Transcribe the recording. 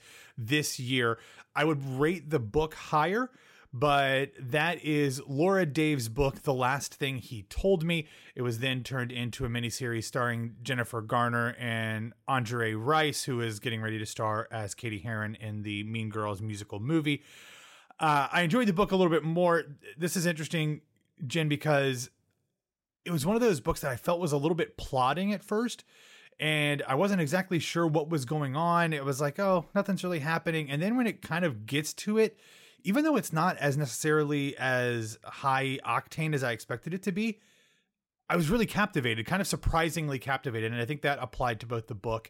this year. I would rate the book higher. But that is Laura Dave's book, The Last Thing He Told Me. It was then turned into a miniseries starring Jennifer Garner and Andre Rice, who is getting ready to star as Katie Herron in the Mean Girls musical movie. Uh, I enjoyed the book a little bit more. This is interesting, Jen, because it was one of those books that I felt was a little bit plodding at first, and I wasn't exactly sure what was going on. It was like, oh, nothing's really happening. And then when it kind of gets to it, even though it's not as necessarily as high octane as I expected it to be, I was really captivated, kind of surprisingly captivated and I think that applied to both the book